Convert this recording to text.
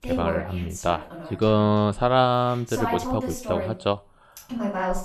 개발을 합니다. 지금, 사람들을 모집하고 있다고 하죠.